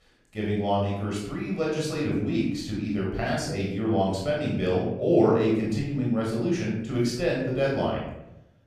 giving lawmakers three legislative weeks to either pass a year-long spending bill or a continuing resolution to extend the deadline.